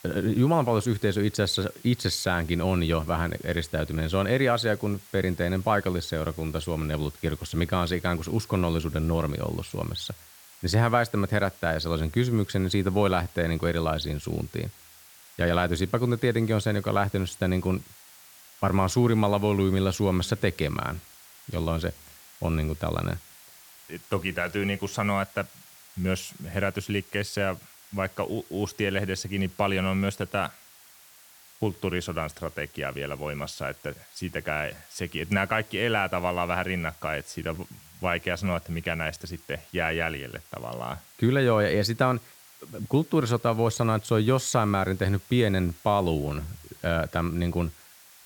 Jumalanpalvelusyhteisö itsessäänkin on jo vähän eristäytyminen. Se on eri asia kuin perinteinen paikallisseurakunta Suomen kirkossa, mikä on se ikään kuin se uskonnollisuuden normi ollut Suomessa. Niin sehän väistämättä herättää sellaisen kysymyksen, niin siitä voi lähteä niin kuin, erilaisiin suuntiin. Ja, ja kun te tietenkin on sen, joka on lähtenyt sitä niin kuin, varmaan suurimmalla volyymilla Suomessa tekemään, jolloin se on niin kuin tällainen. Toki täytyy niin kuin sanoa, että myös Herätysliikkeessä ja vaikka U- uustielehdessäkin, lehdessäkin niin paljon on myös tätä kulttuurisodan strategiaa vielä voimassa, että siitäkään sekin, että nämä kaikki elää tavallaan vähän rinnakkain, että siitä on vaikea sanoa, että mikä näistä sitten jää jäljelle tavallaan. Kyllä joo ja sitä on, kulttuurisota voisi sanoa, että se on jossain määrin tehnyt pienen paluun tämän niin kuin,